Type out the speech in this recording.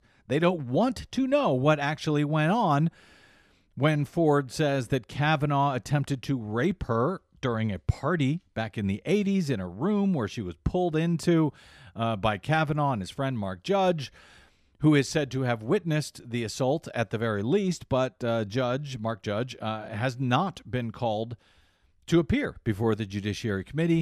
They don't want to know what actually went on when Ford says that Kavanaugh attempted to rape her during a party back in the 80s in a room where she was pulled into uh, by Kavanaugh and his friend Mark Judge. Who is said to have witnessed the assault at the very least, but uh, Judge, Mark Judge, uh, has not been called to appear before the Judiciary